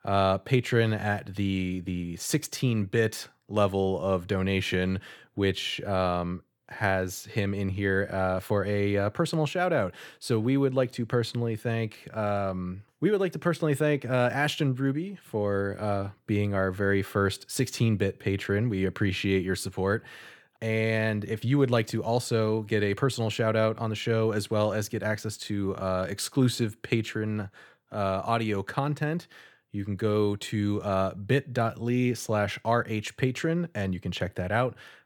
patron at the the sixteen bit level of donation, which um, has him in here uh, for a uh, personal shout out. So we would like to personally thank. Um, we would like to personally thank uh, Ashton Ruby for uh, being our very first 16 bit patron. We appreciate your support. And if you would like to also get a personal shout out on the show as well as get access to uh, exclusive patron uh, audio content, you can go to uh, bit.ly slash RH patron and you can check that out.